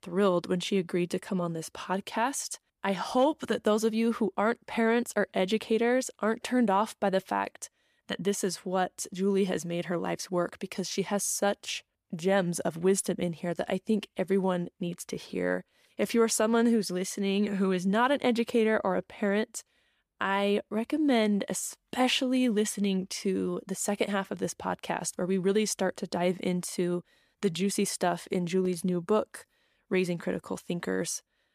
thrilled when she agreed to come on this podcast. I hope that those of you who aren't parents or educators aren't turned off by the fact. That this is what Julie has made her life's work because she has such gems of wisdom in here that I think everyone needs to hear. If you are someone who's listening who is not an educator or a parent, I recommend especially listening to the second half of this podcast where we really start to dive into the juicy stuff in Julie's new book, Raising Critical Thinkers.